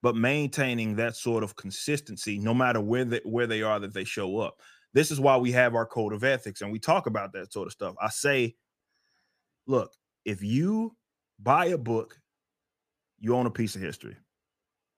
but maintaining that sort of consistency no matter where they, where they are that they show up this is why we have our code of ethics and we talk about that sort of stuff i say look if you buy a book you own a piece of history